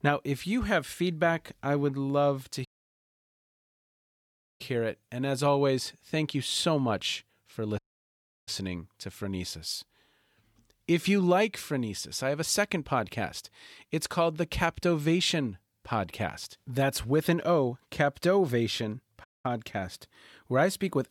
Now, if you have feedback, I would love to hear it. And as always, thank you so much for listening to Phrenesis. If you like Phrenesis, I have a second podcast. It's called the Captovation Podcast. That's with an O, Captovation Podcast, where I speak with